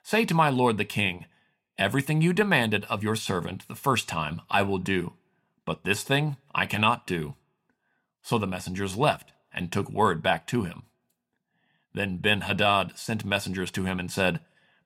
Say to my lord the king, Everything you demanded of your servant the first time I will do, but this thing I cannot do. So the messengers left and took word back to him. Then Ben Hadad sent messengers to him and said,